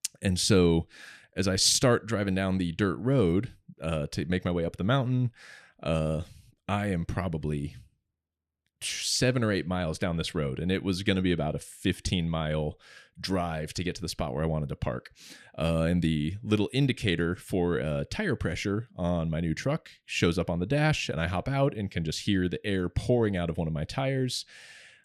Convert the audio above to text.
And so, as I start driving down the dirt road uh to make my way up the mountain, uh I am probably seven or eight miles down this road, and it was going to be about a 15 mile drive to get to the spot where I wanted to park. Uh, and the little indicator for uh, tire pressure on my new truck shows up on the dash, and I hop out and can just hear the air pouring out of one of my tires.